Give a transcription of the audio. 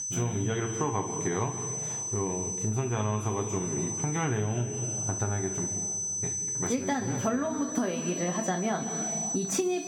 좀 음. 이야기를 풀어가 볼게요. 요김선재 아나운서가 좀이 판결 내용 간단하게 좀 예, 일단 했으면. 결론부터 얘기를 하자면 이